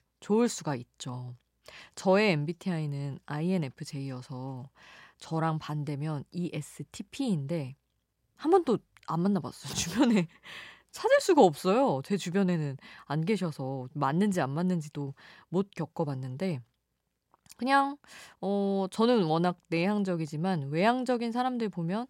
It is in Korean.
좋을 수가 있죠. 저의 MBTI는 INFJ여서, 저랑 반대면 ESTP인데, 한 번도 안 만나봤어요. 주변에 찾을 수가 없어요. 제 주변에는 안 계셔서, 맞는지 안 맞는지도 못 겪어봤는데, 그냥 어~ 저는 워낙 내향적이지만 외향적인 사람들 보면